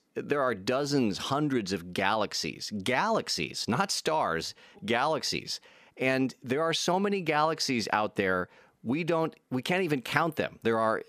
there are dozens hundreds of galaxies galaxies not stars galaxies and there are so many galaxies out there we don't we can't even count them there are